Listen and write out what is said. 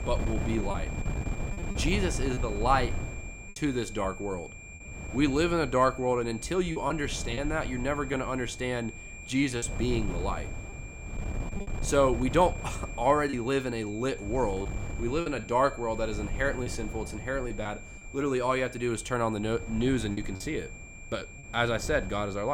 but will be light. Jesus is the light to this dark world. We live in a dark world and until you understand that you're never going to understand Jesus being the light. So we don't already live in a lit world. We live in a dark world that is inherently sinful. It's inherently bad. Literally, all you have to do is turn on the no- news and you can see it. But as I said, God is our